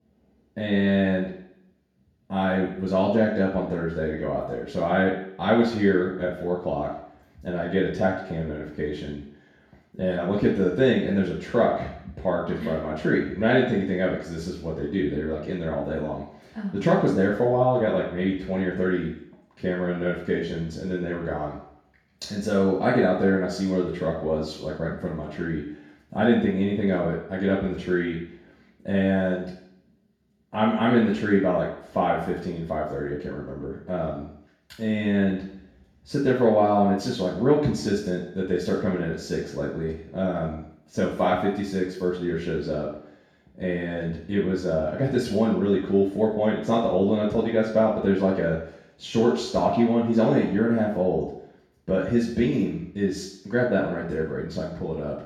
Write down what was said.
and I was all jacked up on Thursday to go out there. So I I was here at four o'clock, and I get a Tacticam notification, and I look at the thing, and there's a truck parked in front of my tree. I and mean, I didn't think anything of it because this is what they do. They were like in there all day long. Oh. The truck was there for a while. I got like maybe twenty or thirty camera and notifications and then they were gone. And so I get out there and I see where the truck was, like right in front of my tree. I didn't think anything of it. I get up in the tree and I'm I'm in the tree by like 5. 15, 5 30 I can't remember. Um and sit there for a while and it's just like real consistent that they start coming in at 6 lately. Um so 5:56 first deer shows up and it was uh I got this one really cool 4-point. It's not the old one I told you guys about, but there's like a short, stocky one. He's only a year and a half old. But his beam is grab that one right there, Braden, so I can pull it up.